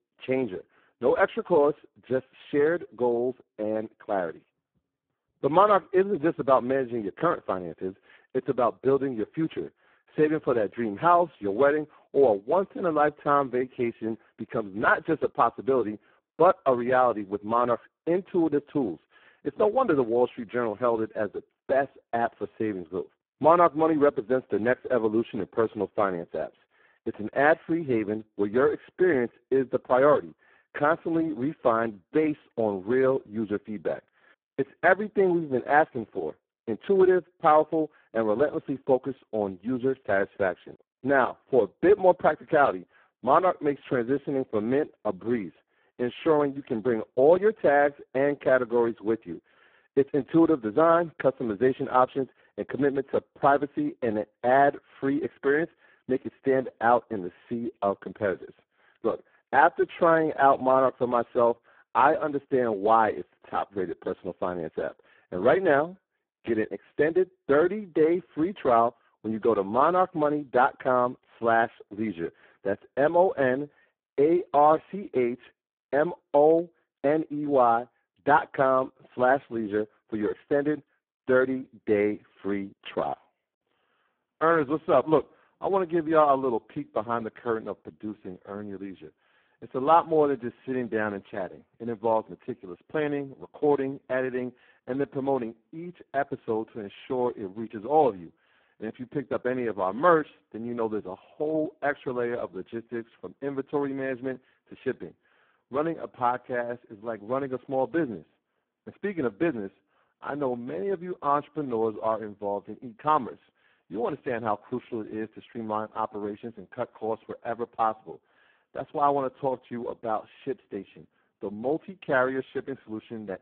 changer. No extra costs, just shared goals and clarity. But Monarch isn't just about managing your current finances, it's about building your future. Saving for that dream house, your wedding, or a once in a lifetime vacation becomes not just a possibility. But a reality with Monarch's intuitive tools. It's no wonder the Wall Street Journal held it as the best app for savings growth. Monarch Money represents the next evolution in personal finance apps. It's an ad free haven where your experience is the priority, constantly refined based on real user feedback. It's everything we've been asking for intuitive, powerful, and relentlessly focused on user satisfaction. Now, for a bit more practicality, Monarch makes transitioning from Mint a breeze ensuring you can bring all your tags and categories with you. Its intuitive design, customization options, and commitment to privacy and an ad-free experience make it stand out in the sea of competitors. Look, after trying out Monarch for myself, I understand why it's the top-rated personal finance app. And right now, get an extended 30-day free trial when you go to monarchmoney.com/leisure. That's M O N A R C H M O N E Y dot com slash leisure for your extended 30 day free trial. Earners, what's up? Look, I want to give y'all a little peek behind the curtain of producing Earn Your Leisure. It's a lot more than just sitting down and chatting, it involves meticulous planning, recording, editing, and then promoting each episode to ensure it reaches all of you. And if you picked up any of our merch, then you know there's a whole extra layer of logistics from inventory management to shipping. Running a podcast is like running a small business. And speaking of business, I know many of you entrepreneurs are involved in e commerce. You understand how crucial it is to streamline operations and cut costs wherever possible. That's why I want to talk to you about ShipStation, the multi carrier shipping solution that